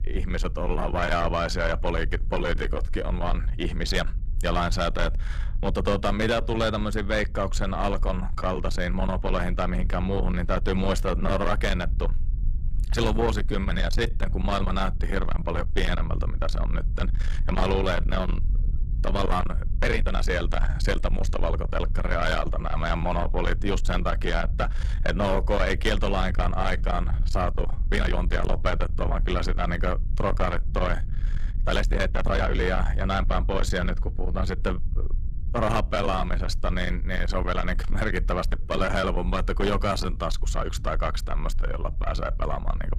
ihmiset ollaan vajaavaisia ja poliitikotkin on vaan ihmisiä ja lainsäätäjät. Mutta tuota, mitä tulee tämmöisiin veikkauksen alkon kaltaisiin monopoleihin tai mihinkään muuhun, niin täytyy muistaa, että ne on rakennettu silloin vuosikymmeniä sitten, kun maailma näytti hirveän paljon pienemmältä, mitä se on nyt. Ja mä luulen, että ne on tavallaan perintönä sieltä, sieltä mustavalkotelkkaria ajalta nämä meidän monopolit just sen takia, että et no ok, ei kieltolainkaan aikaan saatu viinajuontia lopetettua, vaan kyllä sitä niin kuin, trokarit toi tai lestiheittäjät raja yli ja, ja näin päin pois. Ja nyt kun puhutaan sitten rahapelaamisesta, niin, niin se on vielä niin merkittävästi paljon helpompaa, että kun jokaisen taskussa on yksi tai kaksi tämmöistä, jolla pääsee pelaamaan niin